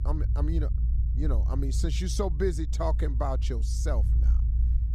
I mean you I know mean, you know I mean since you're so busy talking about yourself now,